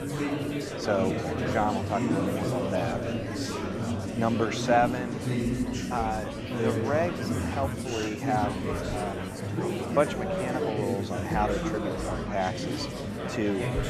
so, John will talk a little more about that. Number seven, uh, the regs helpfully have um, a bunch of mechanical rules on how to attribute foreign taxes to.